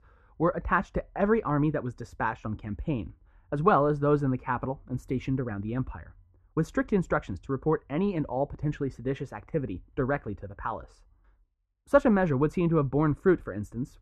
were attached to every army that was dispatched on campaign, as well as those in the capital and stationed around the empire, with strict instructions to report any and all potentially seditious activity directly to the palace. Such a measure would seem to have borne fruit, for instance,